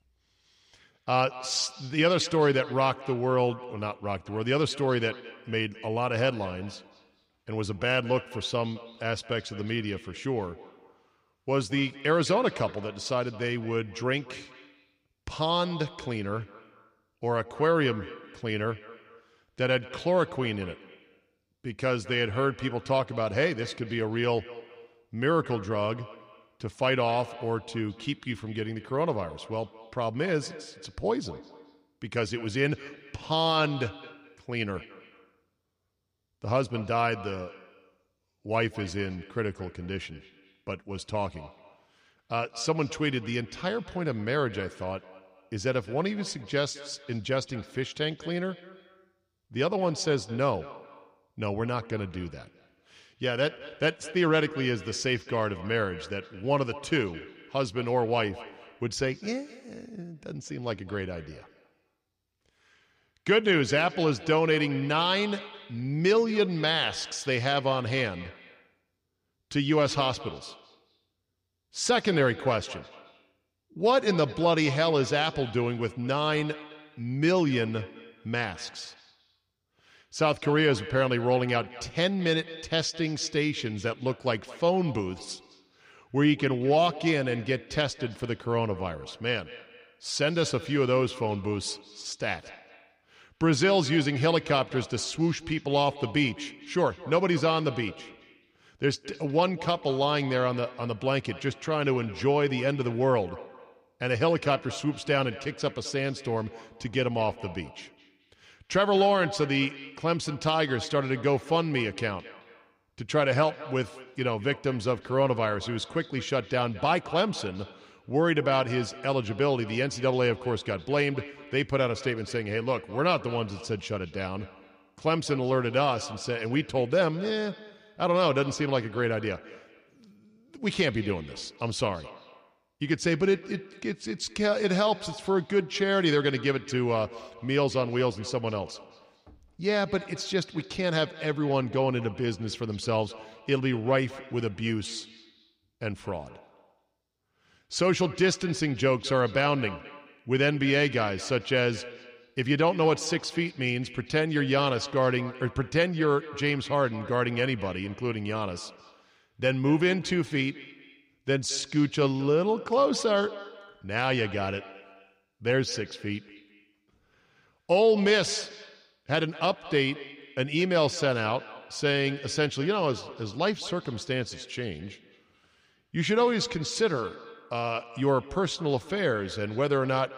Uh, the other story that rocked the world or not rocked the world the other story that made a lot of headlines and was a bad look for some aspects of the media for sure was the arizona couple that decided they would drink pond cleaner or aquarium cleaner that had chloroquine in it because they had heard people talk about hey this could be a real miracle drug to fight off or to keep you from getting the coronavirus well Problem is, it's it's a poison because it was in pond cleaner. The husband died, the wife is in critical condition, but was talking. Uh, someone tweeted, The entire point of marriage, I thought, is that if one of you suggests ingesting fish tank cleaner, the other one says, No, no, we're not going to do that. Yeah, that that's theoretically is the safeguard of marriage that one of the two, husband or wife, would say yeah doesn't seem like a great idea good news apple is donating 9 million masks they have on hand to us hospitals secondary question what in the bloody hell is apple doing with 9 million masks south korea is apparently rolling out 10 minute testing stations that look like phone booths where you can walk in and get tested for the coronavirus. Man, send us a few of those phone booths stat. Brazil's using helicopters to swoosh people off the beach. Sure, nobody's on the beach. There's t- one couple lying there on the on the blanket just trying to enjoy the end of the world and a helicopter swoops down and kicks up a sandstorm to get them off the beach. Trevor Lawrence of the Clemson Tigers started a GoFundMe account to try to help with, you know, victims of coronavirus, He was quickly shut down by Clemson, worried about his eligibility. The NCAA, of course, got blamed. They put out a statement saying, hey, look, we're not the ones that said shut it down. Clemson alerted us and said, and we told them, eh, I don't know, it doesn't seem like a great idea. We can't be doing this. I'm sorry. You could say, but it it it's, it's, it helps. It's for a good charity. They're gonna give it to uh, meals on wheels and someone else. Yeah, but it's just we can't have everyone going into business for themselves. It'll be rife with abuse and fraud. Social distancing jokes are abounding with NBA guys, such as if you don't know what six feet means, pretend you're Giannis guarding or pretend you're James Harden guarding anybody, including Giannis. Then move in two feet, then scooch a little closer. Now you got it. There's six feet. Ole Miss. Had an update, an email sent out saying essentially, you know, as, as life circumstances change, you should always consider uh, your personal affairs and whether or not